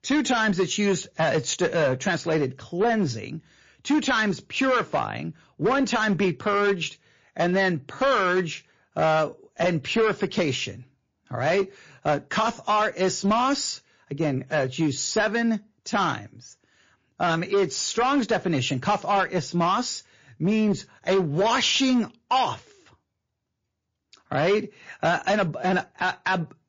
two times it's used uh, it's uh, translated cleansing two times purifying one time be purged and then purge uh, and purification all right kathar uh, ismos again uh, it's used 7 times um, its strongs definition kathar ismos Means a washing off, all right? Uh, an ab- an ab-